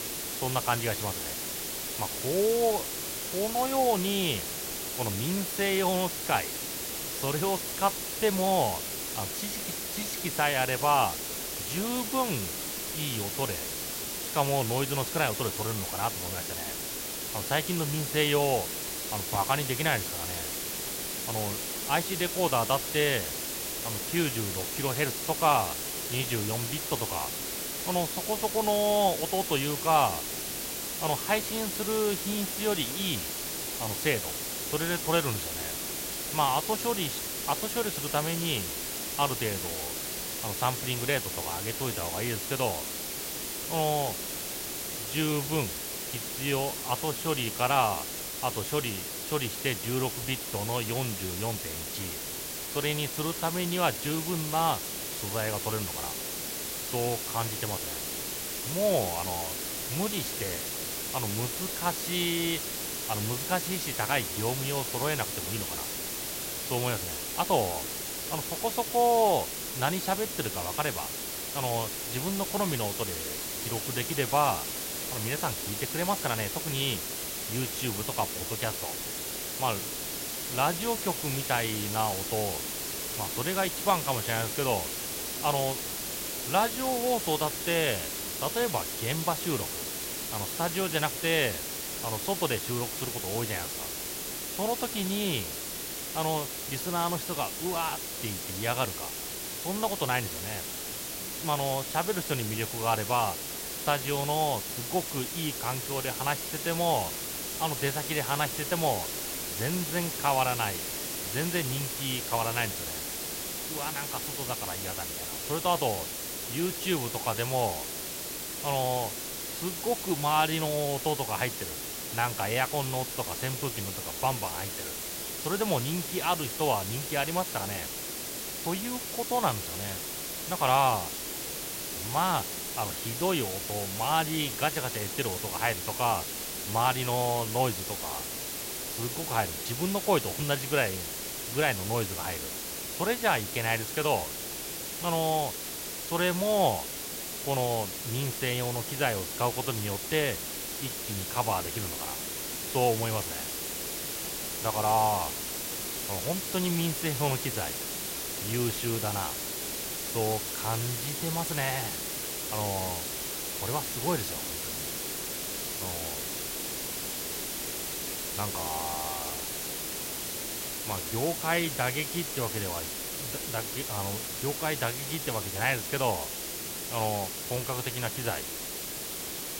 そんな感じがしますね。まあ、こう、このように、この民生用の機械、それを使っても、あの知識、知識さえあれば、十分いい音で、しかもノイズの少ない音で取れるのかなと思いましたね。あの、最近の民生用、あの、馬鹿にできないですからね。あの、IC レコーダーだって、96kHz とか 24bit とか、あのそこそこの音というか、あの配信する品質よりいいあの精度、それで取れるんですよね。まあ後処理、後処理するために、ある程度、あのサンプリングレートとか上げといた方がいいですけど、あの十分必要、後処理からあと処,処理して 16bit の44.1。それにするためには十分な素材が取れるのかな。そう感じてますね。もう、あの、無理して、あの、難しい、あの、難しいし、高い業務用揃えなくてもいいのかな。そう思いますね。あと、あの、そこそこ、何喋ってるかわかれば、あの、自分の好みの音で記録できれば、あの、皆さん聞いてくれますからね。特に、YouTube とかポッドキャスト、Podcast、まあ。ラジオ局みたいな音、まあそれが一番かもしれないですけど、あの、ラジオ放送だって、例えば現場収録、あの、スタジオじゃなくて、あの、外で収録すること多いじゃないですか。その時に、あの、リスナーの人が、うわーって言って嫌がるか、そんなことないんですよね。ま、あの、喋る人に魅力があれば、スタジオのすごくいい環境で話してても、あの、出先で話してても、全然変わらない。全然人気変わらないんですよね。うわ、なんか外だから嫌だみたいな。それとあと、YouTube とかでも、あの、すっごく周りの音とか入ってる。なんかエアコンの音とか扇風機の音とかバンバン入ってる。それでも人気ある人は人気ありますからね。ということなんですよね。だから、まあ、あの、どい音、周りガチャガチャ言ってる音が入るとか、周りのノイズとか、すっごく入る。自分の声と同じぐらい、ぐらいのノイズが入る。それじゃいけないですけど、あのー、それも、この民生用の機材を使うことによって、一気にカバーできるのかな。そう思いますね。だからあの、本当に民生用の機材、優秀だな。そう感じてますね。あのー、これはすごいですよ、本当に。あのー、なんか、まあ、業界打撃ってわけではだ、だけ、あの、業界打撃ってわけじゃないですけど、あの、本格的な機材